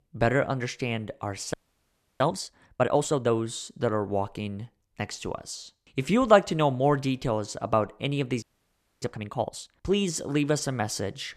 better understand ourselves, but also those that are walking next to us. If you would like to know more details about any of these upcoming calls, please leave us a message